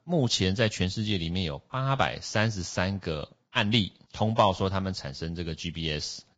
目前在全世界里面有八百三十三个案例通报说他们产生这个 GBS